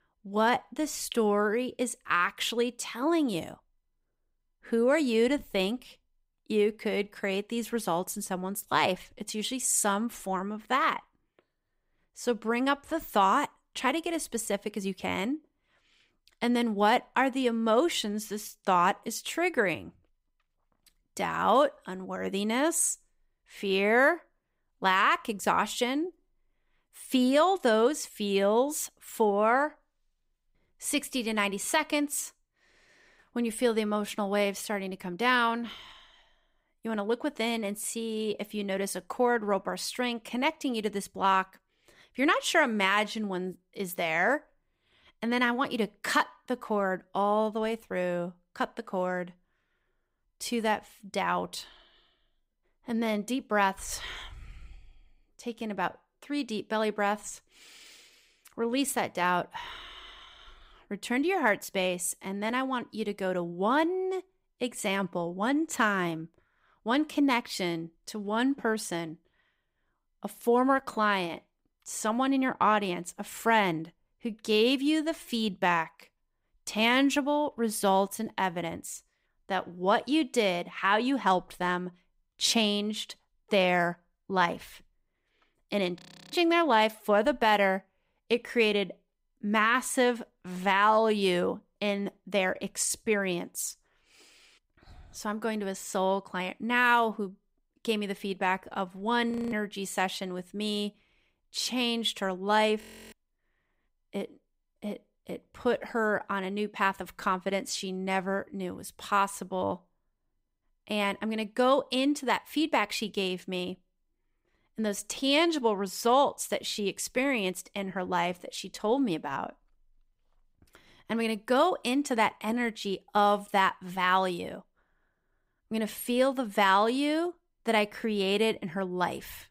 what the story is actually telling you. Who are you to think? you could create these results in someone's life. It's usually some form of that. So bring up the thought, try to get as specific as you can. And then what are the emotions this thought is triggering? Doubt, unworthiness, fear, lack, exhaustion. Feel those feels for 60 to 90 seconds. When you feel the emotional waves starting to come down, you wanna look within and see if you notice a cord, rope, or string connecting you to this block. If you're not sure, imagine one is there. And then I want you to cut the cord all the way through, cut the cord to that doubt. And then deep breaths, take in about three deep belly breaths, release that doubt, return to your heart space. And then I want you to go to one example, one time. One connection to one person, a former client, someone in your audience, a friend who gave you the feedback, tangible results and evidence that what you did, how you helped them changed their life. And in changing their life for the better, it created massive value in their experience. So, I'm going to a soul client now who gave me the feedback of one energy session with me, changed her life. It, it, it put her on a new path of confidence she never knew was possible. And I'm going to go into that feedback she gave me and those tangible results that she experienced in her life that she told me about. And we're going to go into that energy of that value. I'm gonna feel the value that I created in her life